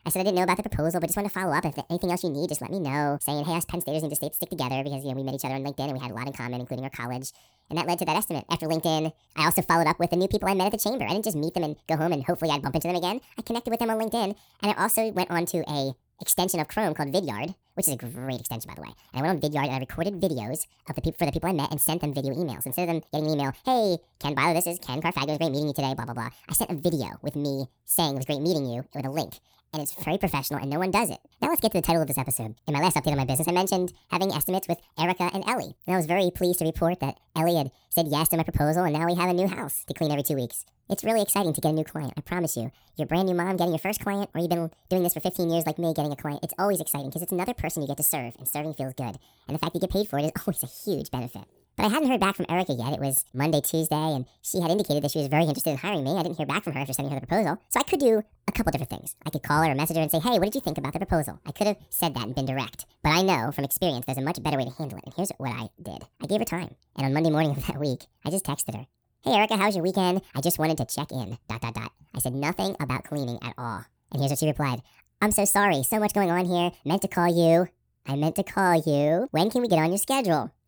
I said I didn't know about the proposal, but just wanted to follow up. And if anything else you need, just let me know saying, hey, us Penn Staters need to stay, stick together because you know we met each other on LinkedIn and we had a lot in common, including our college. And that led to that estimate. After LinkedIn I also followed up with the new people I met at the chamber. I didn't just meet them and go home and hopefully I'd bump into them again. I connected with them on LinkedIn and I also went on to a extension of Chrome called Vidyard, which is a great extension, by the way. And I went on Vidyard and I recorded videos of the people for the people I met and sent them video emails. Instead of them getting an email, hey, Ken Biler, this is Ken Carfagno. It was great meeting you today, blah, blah, blah. I sent a video with me Saying it was great meeting you with a link, and it's very professional, and no one does it. Now, let's get to the title of this episode. In my last update on my business, I mentioned having estimates with Erica and Ellie, and I was very pleased to report that Ellie had said yes to my proposal, and now we have a new house to clean every two weeks. It's really exciting to get a new client, I promise you. Your brand new mom getting your first client, or you've been Doing this for 15 years, like me, getting a client, it's always exciting because it's another person you get to serve, and serving feels good. And the fact that you get paid for it is always a huge benefit. But I hadn't heard back from Erica yet. It was Monday, Tuesday, and she had indicated that she was very interested in hiring me. I didn't hear back from her after sending her the proposal. So I could do a couple different things. I could call her or message her and say, Hey, what did you think about the proposal? I could have said that and been direct but i know from experience there's a much better way to handle it and here's what i did i gave her time and on monday morning of that week i just texted her hey erica how's your weekend i just wanted to check in dot dot dot i said nothing about cleaning at all and here's what she replied i'm so sorry so much going on here meant to call you i meant to call you when can we get on your schedule